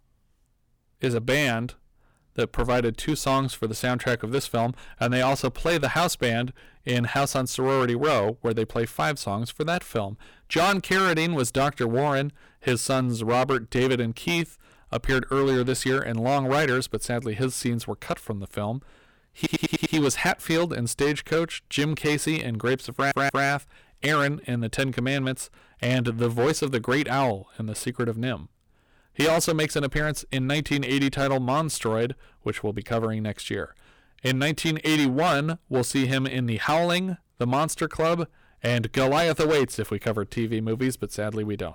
is a band that provided two songs for the soundtrack of this film, and they also play the house band in House on Sorority Row, where they play five songs for that film. John Carradine was Dr. Warren, his sons Robert, David, and Keith. Appeared earlier this year in Long Riders, but sadly his scenes were cut from the film. He was Hatfield in Stagecoach, Jim Casey in Grapes of Wrath, Aaron in The Ten Commandments, and the voice of the Great Owl in The Secret of Nim. He also makes an appearance in 1980 title Monstroid, which we'll be covering next year. In 1981, we'll see him in The Howling, The Monster Club, and Goliath Awaits. If we cover TV movies, but sadly we